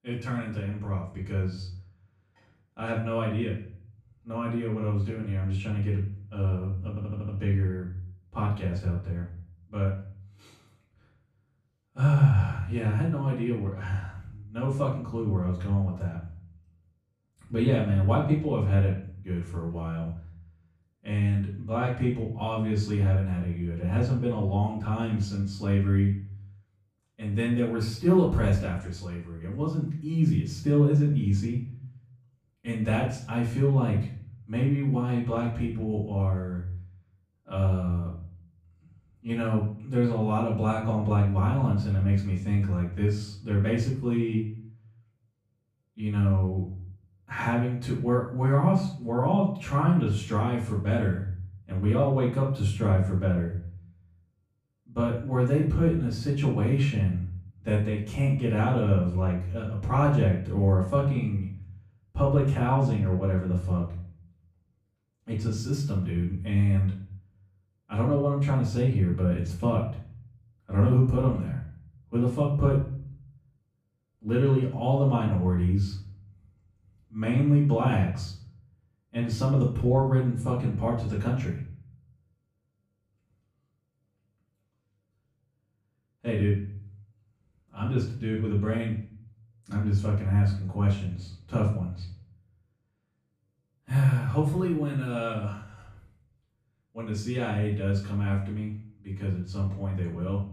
it turned into improv because I have no idea no idea what I was doing here I'm just trying to get a a, a bigger podcast out there but uh yeah i had no idea where no fucking clue where i was going with that but yeah man white people have had it good for a while and black people obviously haven't had it good it hasn't been a long time since slavery and then they were still oppressed after slavery it wasn't easy it still isn't easy and that's i feel like maybe why black people are uh you know there's a lot of black on black violence and it makes me think like this they're basically you know having to we we're we're all, we're all trying to strive for better and we all wake up to strive for better but were they put in a situation that they can't get out of like a, a project or a fucking public housing or whatever the fuck it's a system dude and I don't know what I'm trying to say here, but it's fucked. I don't know who put them there. Who the fuck put literally all the minorities, mainly blacks, in some of the poor ridden fucking parts of the country? Hey, dude. I'm just a dude with a brain. I'm just fucking asking questions, tough ones. Hopefully, when, uh, when the CIA does come after me because at some point they will